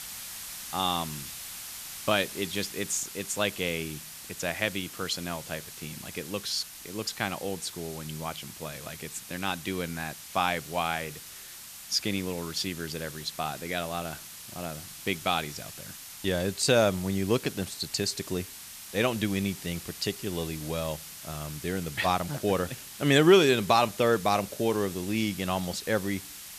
Um, but it's just it's it's like a it's a heavy personnel type of team like it looks it looks kind of old school when you watch them play like it's they're not doing that five wide skinny little receivers at every spot. They got a lot of a lot of big bodies out there. Yeah, it's um when you look at them statistically, they don't do anything particularly well. Um, they're in the bottom quarter. Really. I mean, they're really in the bottom, third, bottom quarter of the league in almost every